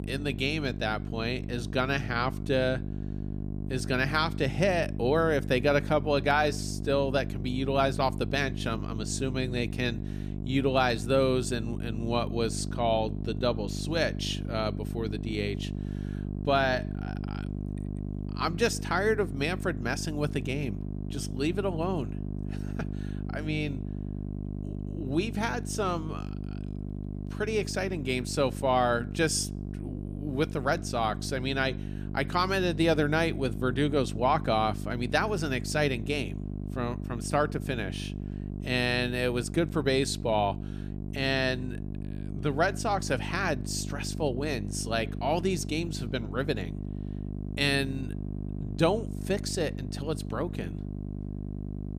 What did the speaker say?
in the game at that point is going to have to is going to have to hit. Or if they got a couple of guys still that can be utilized off the bench, I'm, I'm assuming they can utilize those in in what was called the double switch uh, before the DH. But I'm just tired of Manfred messing with the game. Just leave it alone. i mean we've had some pretty exciting games so far just with the red sox i mean i, I commented the other night with verdugo's walk-off i mean that was an exciting game from, from start to finish and it was good for baseball and the red sox have had stressful wins like all these games have been riveting and don't fix it until it's broken